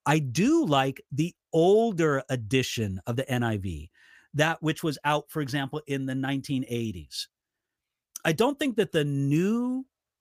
i do like the older edition of the niv that which was out for example in the 1980s i don't think that the new